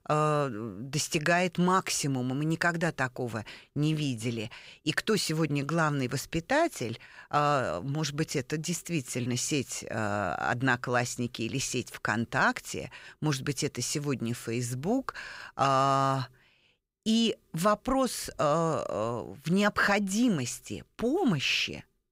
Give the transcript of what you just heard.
достигает максимума. Мы никогда такого не видели. И кто сегодня главный воспитатель? Э, может быть, это действительно сеть э, Одноклассники или сеть ВКонтакте. Может быть, это сегодня Фейсбук. Э, и вопрос э, э, в необходимости помощи